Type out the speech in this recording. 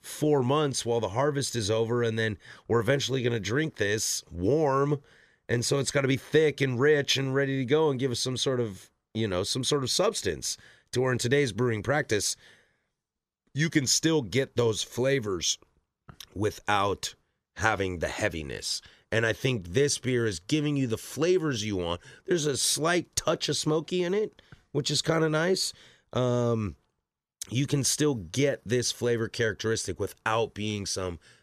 four months while the harvest is over and then we're eventually going to drink this warm and so it's got to be thick and rich and ready to go and give us some sort of you know some sort of substance to where in today's brewing practice you can still get those flavors without having the heaviness and I think this beer is giving you the flavors you want. There's a slight touch of smoky in it, which is kind of nice. Um, you can still get this flavor characteristic without being some